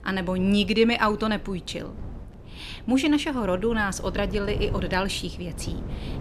anebo nikdy mi auto nepůjčil. Muže našeho rodu nás odradili i od dalších věcí.